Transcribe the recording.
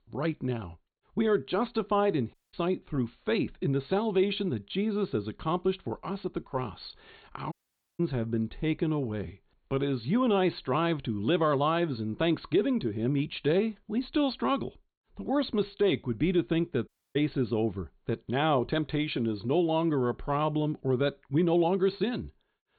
right now. We are justified in His sight through faith in the salvation that Jesus has accomplished for us at the cross. Our sins have been taken away. But as you and I strive to live our lives in thanksgiving to Him each day, we still struggle. The worst mistake would be to think that race is over, that now temptation is no longer a problem, or that we no longer sin.